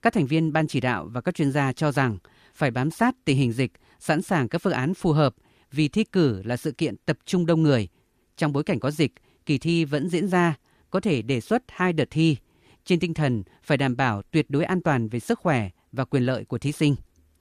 các thành viên ban chỉ đạo và các chuyên gia cho rằng phải bám sát tình hình dịch, sẵn sàng các phương án phù hợp, vì thi cử là sự kiện tập trung đông người, trong bối cảnh có dịch, kỳ thi vẫn diễn ra, có thể đề xuất hai đợt thi. Trên tinh thần phải đảm bảo tuyệt đối an toàn về sức khỏe và quyền lợi của thí sinh